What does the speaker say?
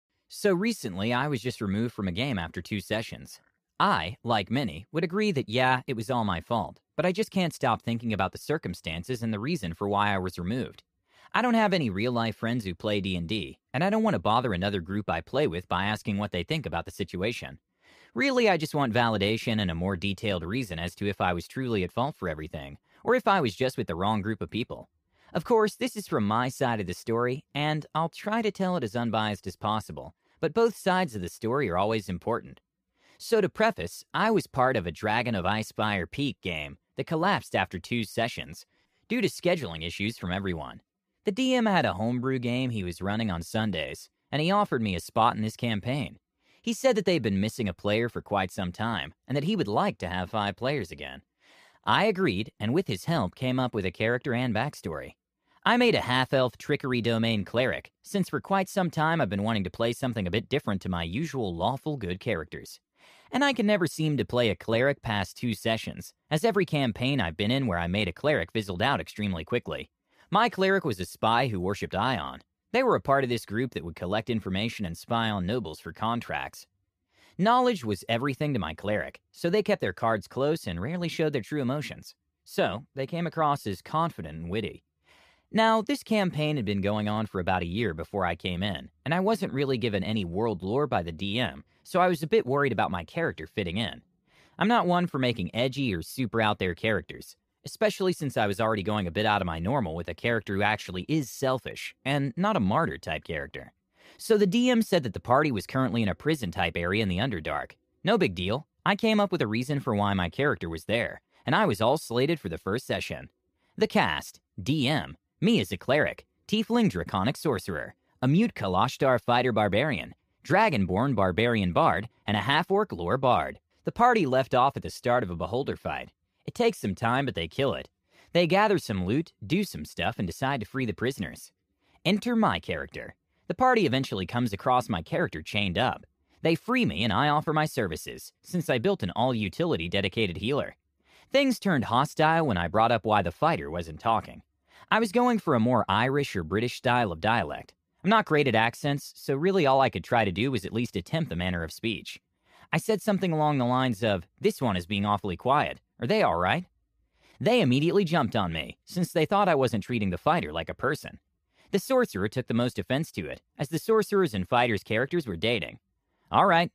So recently, I was just removed from a game after two sessions. I, like many, would agree that yeah, it was all my fault. But I just can't stop thinking about the circumstances and the reason for why I was removed. I don't have any real life friends who play D and D, and I don't want to bother another group I play with by asking what they think about the situation. Really, I just want validation and a more detailed reason as to if I was truly at fault for everything or if I was just with the wrong group of people. Of course, this is from my side of the story, and I'll try to tell it as unbiased as possible, but both sides of the story are always important. So, to preface, I was part of a Dragon of Ice Fire Peak game that collapsed after two sessions due to scheduling issues from everyone. The DM had a homebrew game he was running on Sundays, and he offered me a spot in this campaign. He said that they'd been missing a player for quite some time, and that he would like to have five players again. I agreed, and with his help, came up with a character and backstory. I made a half elf trickery domain cleric, since for quite some time I've been wanting to play something a bit different to my usual lawful good characters. And I can never seem to play a cleric past two sessions, as every campaign I've been in where I made a cleric fizzled out extremely quickly. My cleric was a spy who worshipped Ion. They were a part of this group that would collect information and spy on nobles for contracts. Knowledge was everything to my cleric, so they kept their cards close and rarely showed their true emotions. So, they came across as confident and witty. Now, this campaign had been going on for about a year before I came in, and I wasn't really given any world lore by the DM, so I was a bit worried about my character fitting in. I'm not one for making edgy or super out there characters. Especially since I was already going a bit out of my normal with a character who actually is selfish and not a martyr type character. So the DM said that the party was currently in a prison type area in the Underdark. No big deal. I came up with a reason for why my character was there, and I was all slated for the first session. The cast, DM, me as a cleric, tiefling draconic sorcerer, a mute Kalashtar fighter barbarian, dragonborn barbarian bard, and a half-orc lore bard. The party left off at the start of a beholder fight. It takes some time, but they kill it. They gather some loot, do some stuff, and decide to free the prisoners. Enter my character. The party eventually comes across my character chained up. They free me, and I offer my services, since I built an all utility dedicated healer. Things turned hostile when I brought up why the fighter wasn't talking. I was going for a more Irish or British style of dialect. I'm not great at accents, so really all I could try to do was at least attempt the manner of speech. I said something along the lines of, This one is being awfully quiet. Are they alright? They immediately jumped on me, since they thought I wasn't treating the fighter like a person. The sorcerer took the most offense to it, as the sorcerers and fighters characters were dating. Alright,